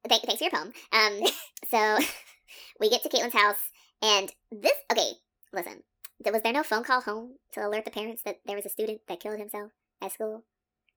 Thank thanks for your poem. Um so we get to Caitlin's house. And this okay. Listen, there, was there no phone call home to alert the parents that there was a student that killed himself at school?